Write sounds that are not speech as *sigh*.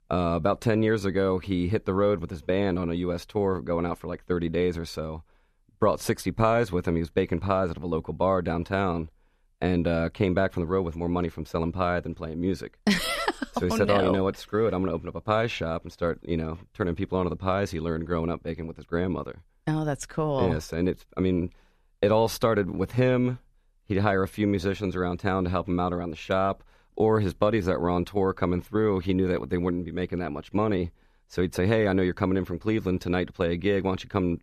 about ten years ago, he hit the road with his band on a U.S. tour, going out for like thirty days or so. Brought sixty pies with him. He was baking pies at a local bar downtown, and uh, came back from the road with more money from selling pie than playing music. *laughs* So he oh, said, no. Oh, you know what, screw it, I'm gonna open up a pie shop and start, you know, turning people onto the pies he learned growing up baking with his grandmother. Oh, that's cool. Yes, and it's I mean, it all started with him. He'd hire a few musicians around town to help him out around the shop, or his buddies that were on tour coming through, he knew that they wouldn't be making that much money. So he'd say, Hey, I know you're coming in from Cleveland tonight to play a gig, why don't you come